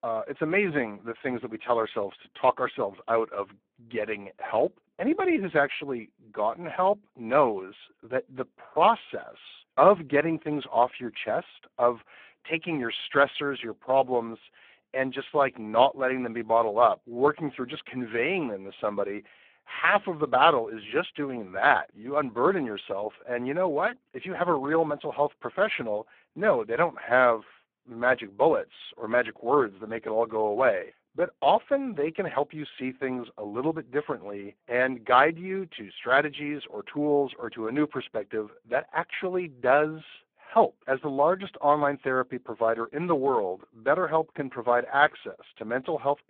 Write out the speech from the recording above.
Uh, it's amazing the things that we tell ourselves to talk ourselves out of getting help. Anybody who's actually gotten help knows that the process of getting things off your chest, of taking your stressors, your problems, and just like not letting them be bottled up, working through, just conveying them to somebody. Half of the battle is just doing that. You unburden yourself. And you know what? If you have a real mental health professional, no, they don't have magic bullets or magic words that make it all go away. But often they can help you see things a little bit differently and guide you to strategies or tools or to a new perspective that actually does. Help. As the largest online therapy provider in the world, BetterHelp can provide access to mental health